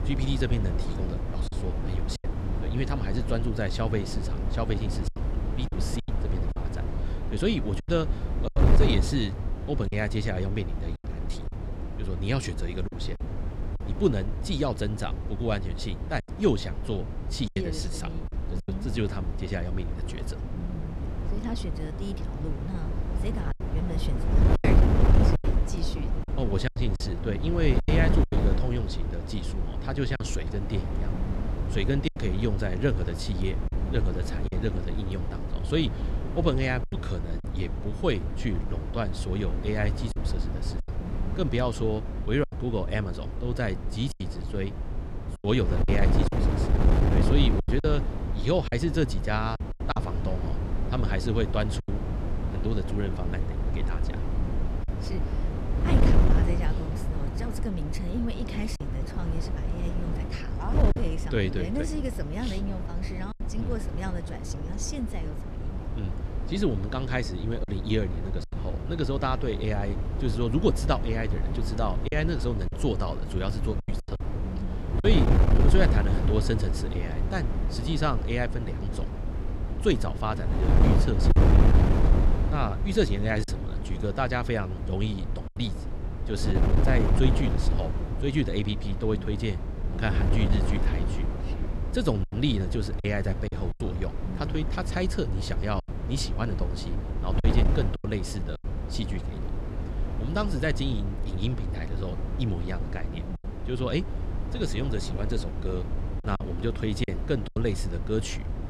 ，GPT 这边能提供的，老实说很有限，对，因为他们还是专注在消费市场、消费性市场的 B to C 这边的发展，对，所以我觉得呃这也是 Open AI 接下来要面临的一个难题，就是说你要选择一个路线。你不能既要增长不顾安全性，但又想做企业的市场，嗯、这就这就是他们接下来要面临的抉择。嗯哼，所以他选择的第一条路。那 Sega 原本选择的第二条路还是可以继续、嗯、哦，我相信是对，因为 AI 作为一个通用型的技术它就像水跟电一样、嗯，水跟电可以用在任何的企业、任何的产业、任何的应用当中，所以。o p e n AI 不可能也不会去垄断所有 AI 基础设施的市场、嗯，更不要说微软、Google、Amazon 都在集体直追所有的 AI 基础设施。嗯，对，所以我觉得以后还是这几家大房东哦，他们还是会端出很多的租赁方案的给大家嗯。嗯哼，是。爱卡拉这家公司哦，叫这个名称，因为一开始你的创业是把 AI 应用在卡拉 OK 上，对对,对,对,对？那是一个怎么样的应用方式？然后经过什么样的转型？嗯、那现在又怎么应用？嗯，其实我们刚开始，因为二零一二年那个时候，那个时候大家对 AI 就是说，如果知道 AI 的人就知道，AI 那个时候能做到的主要是做预测。嗯哼，所以我们虽然谈了很多深层次 AI，但实际上 AI 分两种哦，最早发展的就是预测型的 AI。那预测型 AI 是什么呢？举个大家非常容易懂的例子，就是我们在追剧的时候，追剧的 APP 都会推荐我们看韩剧、日剧、台剧。是这种能力呢，就是 AI 在背后作用，它推它猜测你想要你喜欢的东西，然后推荐更多类似的戏剧给你。我们当时在经营影音平台的时候，一模一样的概念，就是说，诶、欸，这个使用者喜欢这首歌，那我们就推荐更多类似的歌曲。